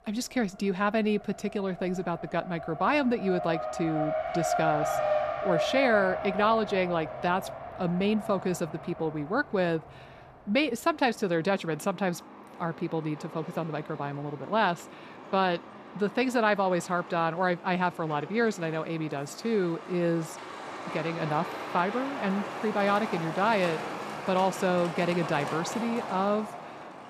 I'm just curious, do you have any particular things about the gut microbiome that you would like to discuss or share, acknowledging like that's a main focus of the people we work with may, sometimes to their detriment, sometimes our people need to focus on the microbiome a little bit less, but the things that I've always harped on, or I've, I have for a lot of years, and I know Amy does too, is getting enough fiber and prebiotic in your diet, but also getting a diversity of,